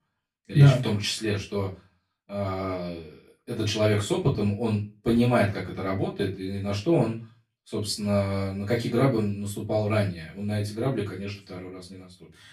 речь, да. в том числе, что а, этот человек с опытом он понимает, как это работает и на что он Собственно, на какие грабли он наступал ранее, он на эти грабли, конечно, второй раз не наступит.